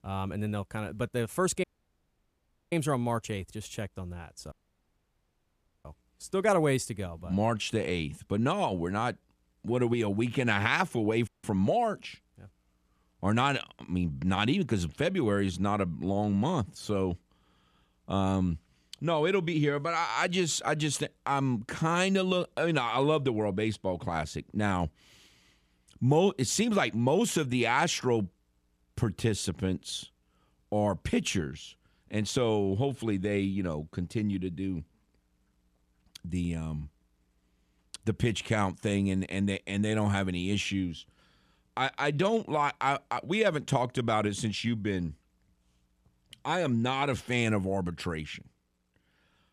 Um, and then they'll kind of, but the first games are on March eighth. Just checked on that, so still got a ways to go. But March the eighth, but no, we're not. What are we? A week and a half away from March, yeah. or not? I mean, not even because February is not a long month. So, um no, it'll be here. But I, I just, I just, I'm kind of lo- I mean, I love the World Baseball Classic now. Mo- it seems like most of the Astro participants are pitchers. And so hopefully they, you know, continue to do the um the pitch count thing and and they and they don't have any issues. I I don't like I, I we haven't talked about it since you've been I am not a fan of arbitration.